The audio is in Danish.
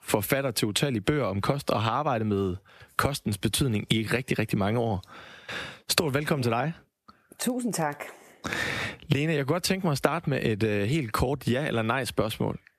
forfatter til utallige bøger om kost, og har arbejdet med kostens betydning i rigtig, rigtig mange år. Stort velkommen til dig. Tusind tak. Lene, jeg kunne godt tænke mig at starte med et øh, helt kort ja eller nej spørgsmål.